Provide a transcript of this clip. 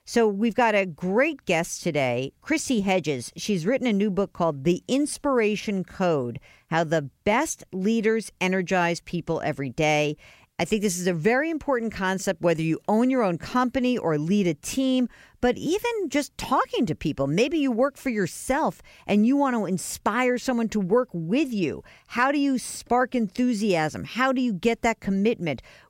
So, we've got a great guest today, Chrissy Hedges. She's written a new book called The Inspiration Code How the Best Leaders Energize People Every Day. I think this is a very important concept whether you own your own company or lead a team but even just talking to people maybe you work for yourself and you want to inspire someone to work with you how do you spark enthusiasm how do you get that commitment